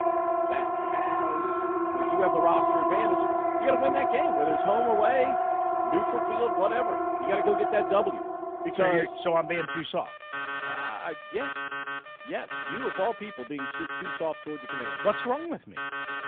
that has where you have the roster advantage you got to win that game, whether it's home or away, neutral field, whatever. You got to go get that W. Because so, so I'm being too soft. Uh yes, yes. You of all people being too soft toward the commander. What's wrong with me?